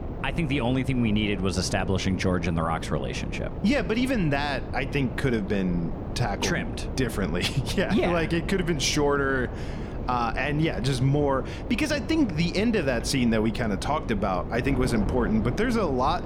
I think the only thing we needed was establishing George and the Rock's relationship. Yeah, but even that I think could have been tackled Trimmed. differently. yeah. yeah, like it could have been shorter. Uh, and yeah just more because i think the end of that scene that we kind of talked about i think was important but there's a lot